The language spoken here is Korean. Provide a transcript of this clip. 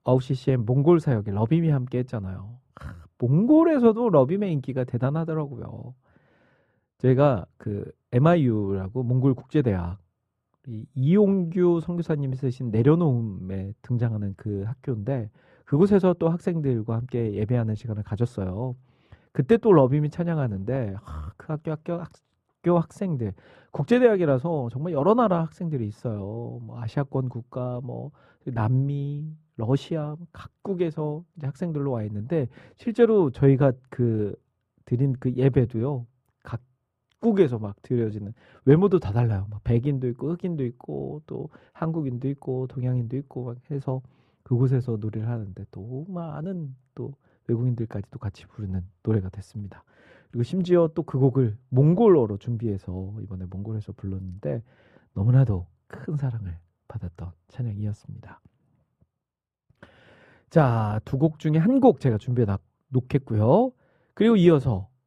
9CCM 몽골 사역에 러빔이 함께 했잖아요. 몽골에서도 러빔의 인기가 대단하더라고요. 저희가 그 MIU라고 몽골 국제대학. 이, 용규 성교사님이 쓰신 내려놓음에 등장하는 그 학교인데, 그곳에서 또 학생들과 함께 예배하는 시간을 가졌어요. 그때 또 러빔이 찬양하는데, 학그 학교, 학교 학교 학생들, 국제대학이라서 정말 여러 나라 학생들이 있어요. 뭐, 아시아권 국가, 뭐, 남미, 러시아, 각국에서 이제 학생들로 와있는데, 실제로 저희가 그, 드린 그 예배도요, 국에서 막들려지는 외모도 다 달라요. 막 백인도 있고 흑인도 있고 또 한국인도 있고 동양인도 있고 막 해서 그곳에서 노래를 하는데 또 많은 또 외국인들까지도 같이 부르는 노래가 됐습니다. 그리고 심지어 또그 곡을 몽골로로 준비해서 이번에 몽골에서 불렀는데 너무나도 큰 사랑을 받았던 찬양이었습니다. 자두곡 중에 한곡 제가 준비해 놓겠고요. 그리고 이어서